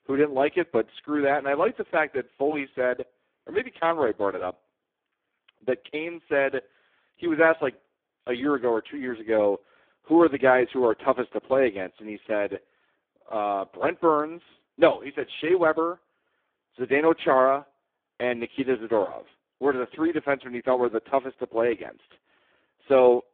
who didn't like it, but screw that. And I like the fact that Foley said, or maybe Conroy brought it up, that Kane said, he was asked like a year ago or two years ago, who are the guys who are toughest to play against? And he said, uh, Brent Burns. No, he said Shea Weber, Zdeno Chara, and Nikita Zadorov were the three defensemen he thought were the toughest to play against. So